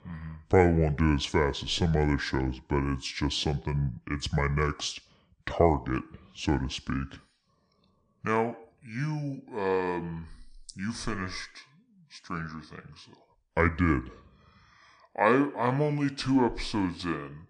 Probably won't do as fast as some other shows, but it's just something. It's my next target, so to speak. Now you um you finished Stranger Things, though. So. I did. I, I'm only two episodes in,